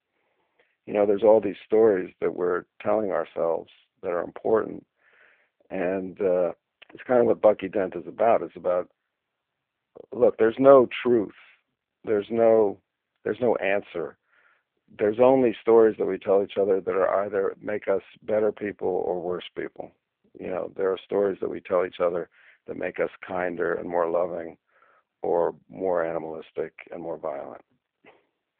you know there's all these stories that we're telling ourselves that are important and uh, it's kind of what bucky dent is about it's about look there's no truth there's no there's no answer there's only stories that we tell each other that are either make us better people or worse people you yeah. know there are stories that we tell each other that make us kinder and more loving or more animalistic and more violent